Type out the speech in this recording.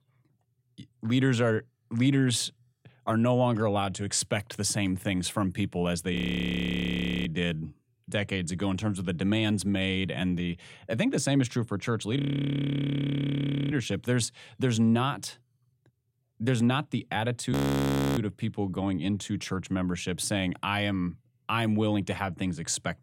leaders are. Leaders are no longer allowed to expect the same things from people as they did decades ago in terms of the demands made, and the I think the same is true for church leadership. There's there's not there's not the attitude of people going into church membership saying I am I'm willing to have things